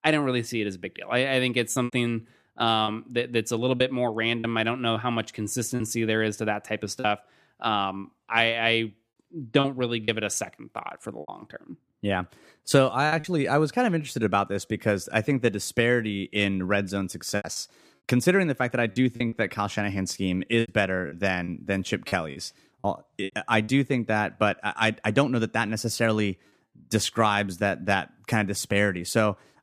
I don't really see it as a big deal. I, I think it's something um, that, that's a little bit more random. I don't know how much consistency there is to that type of stuff. Um, I, I, don't really give it a second thought for the long term yeah so i actually i was kind of interested about this because i think the disparity in red zone success considering the fact that i do think that kyle shanahan's scheme is better than than chip kelly's i do think that but i, I don't know that that necessarily describes that that kind of disparity so